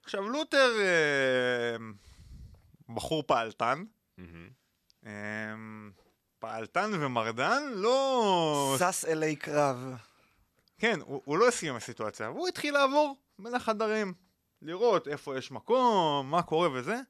עכשיו, לותר, אה, בחור פעלתן, mm-hmm. אה, פעלתן ומרדן, לא... שש אלי קרב. כן, הוא, הוא לא הסיים עם הסיטואציה, והוא התחיל לעבור בין החדרים, לראות איפה יש מקום, מה קורה וזה,